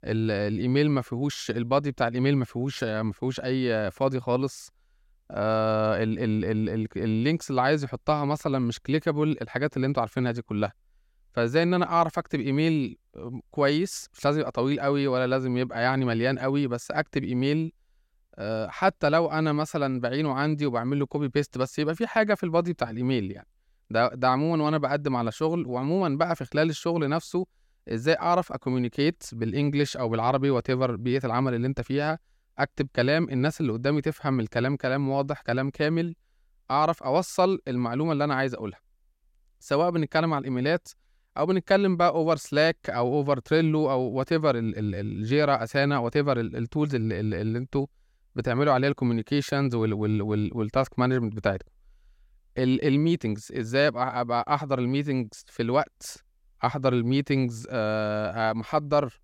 الايميل ما فيهوش البادي بتاع الايميل ما فيهوش ما فيهوش اي فاضي خالص الـ الـ الـ الـ اللينكس اللي عايز يحطها مثلا مش كليكابل الحاجات اللي انتم عارفينها دي كلها فازاي ان انا اعرف اكتب ايميل كويس مش لازم يبقى طويل قوي ولا لازم يبقى يعني مليان قوي بس اكتب ايميل حتى لو انا مثلا بعينه عندي وبعمل له كوبي بيست بس يبقى في حاجه في البادي بتاع الايميل يعني ده عموما وانا بقدم على شغل وعموما بقى في خلال الشغل نفسه ازاي اعرف اكمنيكيت بالانجلش او بالعربي وات بيئه العمل اللي انت فيها اكتب كلام الناس اللي قدامي تفهم الكلام كلام واضح كلام كامل اعرف اوصل المعلومه اللي انا عايز اقولها سواء بنتكلم على الايميلات او بنتكلم بقى اوفر سلاك او اوفر تريلو او وات ايفر الجيرا اسانا وات ايفر التولز اللي, اللي انتوا بتعملوا عليها الكوميونيكيشنز والتاسك management بتاعتك الميتنجز ازاي ابقى احضر الميتنجز في الوقت احضر الميتنجز محضر